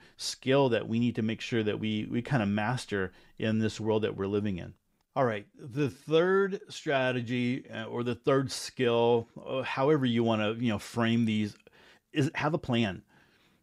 skill that we need to make sure that we we kind of master in this world that we're living in. All right, the third strategy or the third skill, however you want to you know frame these. Is have a plan. You,